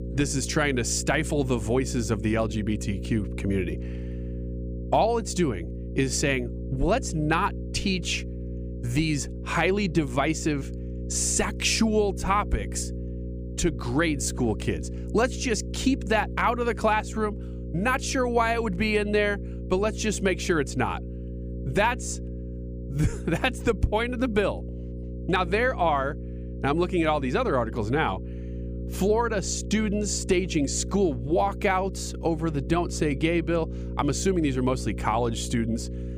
this is trying to stifle the voices of the LGBTQ community." All it's doing is saying, well, "Let's not teach these highly divisive sexual topics." To grade school kids. Let's just keep that out of the classroom. Not sure why it would be in there, but let's just make sure it's not. That's that's the point of the bill. Now, there are, and I'm looking at all these other articles now, Florida students staging school walkouts over the Don't Say Gay bill. I'm assuming these are mostly college students,